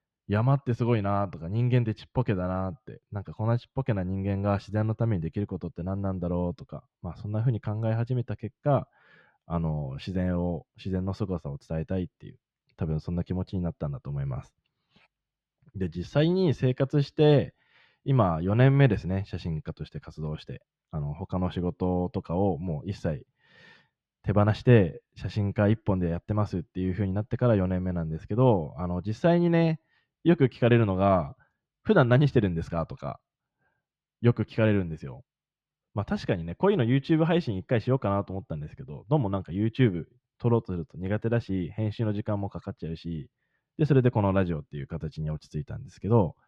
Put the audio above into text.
山ってすごいなとか人間ってちっぽけだなってなんかこんなちっぽけな人間が自然のためにできることって何なんだろうとかまあそんなふうに考え始めた結果あの自然を自然のすごさを伝えたいっていう多分そんな気持ちになったんだと思いますで実際に生活して今4年目ですね写真家として活動してあの他の仕事とかをもう一切手放して写真家1本でやってますっていうふうになってから4年目なんですけどあの実際にねよく聞かれるのが、普段何してるんですかとか、よく聞かれるんですよ。まあ確かにね、こういうの YouTube 配信一回しようかなと思ったんですけど、どうもなんか YouTube 撮ろうとすると苦手だし、編集の時間もかかっちゃうし、で、それでこのラジオっていう形に落ち着いたんですけど、